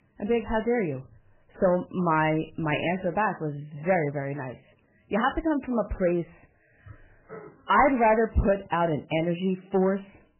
and be like, how dare you? So my my answer back was very very nice. You have to come from a place. I'd rather put out an energy force